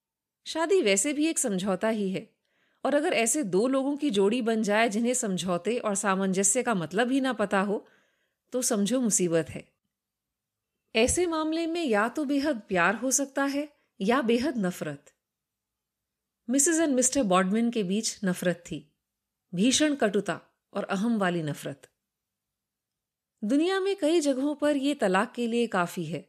शादी वैसे भी एक समझौता ही है और अगर ऐसे दो लोगों की जोड़ी बन जाए जिन्हें समझौते और सामंजस्य का मतलब ही ना पता हो तो समझो मुसीबत है ऐसे मामले में या तो बेहद प्यार हो सकता है या बेहद नफरत मिसेज एंड मिस्टर बॉडमिन के बीच नफरत थी भीषण कटुता और अहम वाली नफरत दुनिया में कई जगहों पर यह तलाक के लिए काफी है